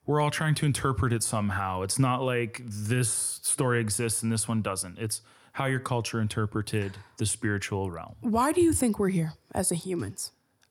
we're all trying to interpret it somehow. It's not like this story exists and this one doesn't. It's how your culture interpreted the spiritual realm. Why do you think we're here as a humans?